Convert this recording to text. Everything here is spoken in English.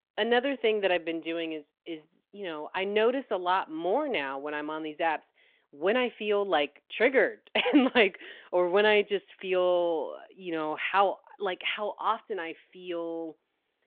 Another thing that I've been doing is is you know I notice a lot more now when I'm on these apps when I feel like triggered and like or when I just feel, you know, how like how often I feel